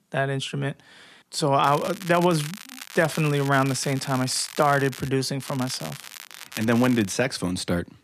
that instrument. So I that was definitely around the same time I started producing for myself. And then when did saxophone start?